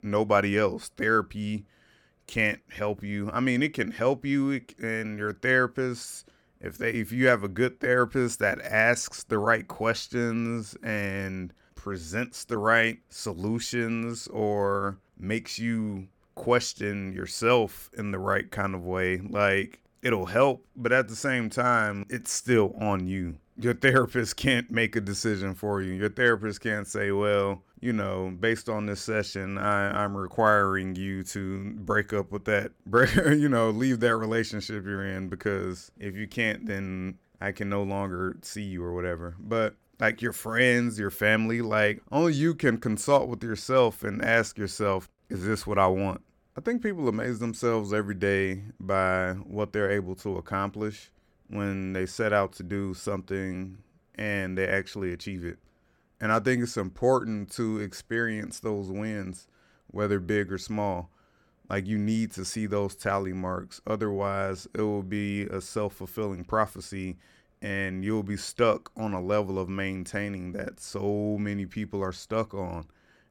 nobody else therapy can't help you. I mean, it can help you and your therapist if they if you have a good therapist that asks the right questions and presents the right solutions or makes you question yourself in the right kind of way. Like, it'll help, but at the same time, it's still on you. Your therapist can't make a decision for you. Your therapist can't say, Well, you know, based on this session, I, I'm requiring you to break up with that, break, you know, leave that relationship you're in because if you can't, then I can no longer see you or whatever. But like your friends, your family, like only you can consult with yourself and ask yourself, Is this what I want? I think people amaze themselves every day by what they're able to accomplish. When they set out to do something and they actually achieve it. And I think it's important to experience those wins, whether big or small. Like you need to see those tally marks. Otherwise, it will be a self fulfilling prophecy and you'll be stuck on a level of maintaining that so many people are stuck on